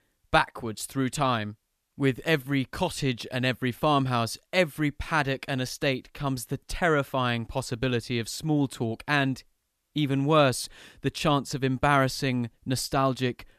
backwards through time. With every cottage and every farmhouse, every paddock and estate, comes the terrifying possibility of small talk and, even worse, the chance of embarrassing, nostalgic.